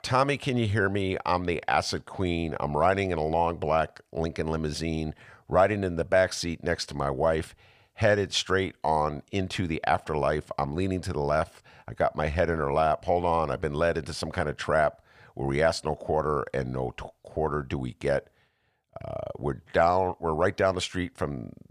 Tommy. Can you hear me? I'm the Acid Queen. I'm riding in a long black Lincoln limousine, riding in the back seat next to my wife, headed straight on into the afterlife. I'm leaning to the left. I got my head in her lap. Hold on. I've been led into some kind of trap. Where we ask no quarter, and no t- quarter do we get. Uh, we're down. We're right down the street from